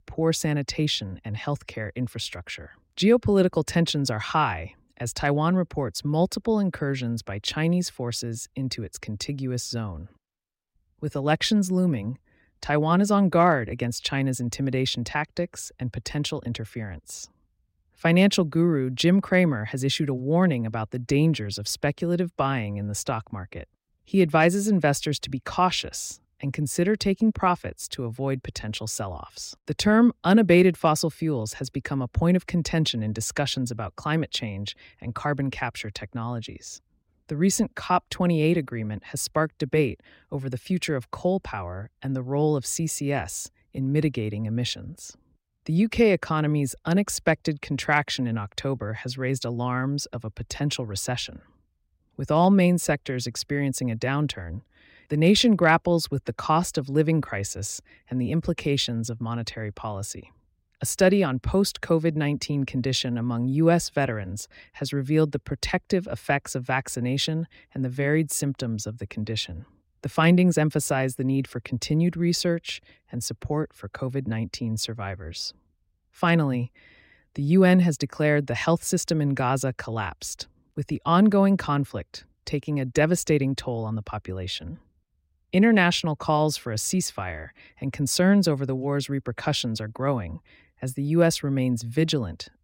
poor sanitation and healthcare infrastructure. Geopolitical tensions are high. As Taiwan reports multiple incursions by Chinese forces into its contiguous zone. With elections looming, Taiwan is on guard against China's intimidation tactics and potential interference. Financial guru Jim Cramer has issued a warning about the dangers of speculative buying in the stock market. He advises investors to be cautious. And consider taking profits to avoid potential sell offs. The term unabated fossil fuels has become a point of contention in discussions about climate change and carbon capture technologies. The recent COP28 agreement has sparked debate over the future of coal power and the role of CCS in mitigating emissions. The UK economy's unexpected contraction in October has raised alarms of a potential recession. With all main sectors experiencing a downturn, the nation grapples with the cost of living crisis and the implications of monetary policy. A study on post COVID 19 condition among U.S. veterans has revealed the protective effects of vaccination and the varied symptoms of the condition. The findings emphasize the need for continued research and support for COVID 19 survivors. Finally, the UN has declared the health system in Gaza collapsed, with the ongoing conflict taking a devastating toll on the population. International calls for a ceasefire and concerns over the war's repercussions are growing as the U.S. remains vigilant